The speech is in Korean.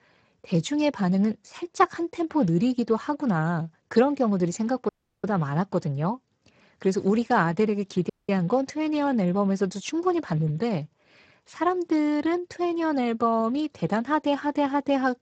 대중의 반응은 살짝 한 템포 느리기도 하구나. 그런 경우들이 생각보다 많았거든요. 그래서 우리가 아들에게 기대한 건 2NE1 앨범에서도 충분히 봤는데 사람들은 2NE1 앨범이 대단하대 하대 하되 하대